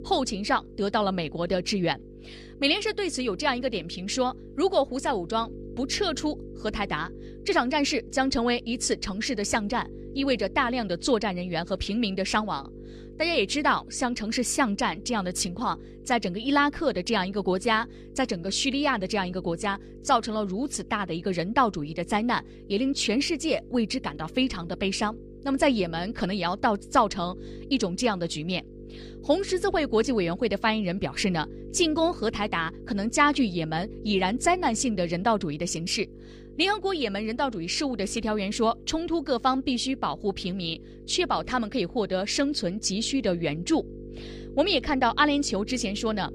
后勤上得到了美国的支援。美联社对此有这样一个点评说：如果胡塞武装不撤出荷台达，这场战事将成为一次城市的巷战，意味着大量的作战人员和平民的伤亡。大家也知道，像城市巷战这样的情况，在整个伊拉克的这样一个国家，在整个叙利亚的这样一个国家，造成了如此大的一个人道主义的灾难，也令全世界为之感到非常的悲伤。那么，在也门可能也要到造成一种这样的局面。红十字会国际委员会的发言人表示呢，进攻和台达可能加剧也门已然灾难性的人道主义的形势。联合国也门人道主义事务的协调员说，冲突各方必须保护平民，确保他们可以获得生存急需的援助。我们也看到，阿联酋之前说呢